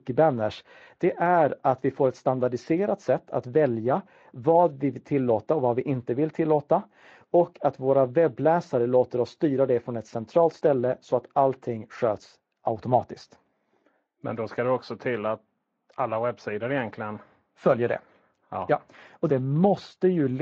Det är att vi får ett standardiserat sätt att välja vad vi vill tillåta och vad vi inte vill tillåta och att våra webbläsare låter oss styra det från ett centralt ställe så att allting sköts automatiskt. Men då ska det också till att alla webbsidor egentligen följer det. Ja, ja. och det måste ju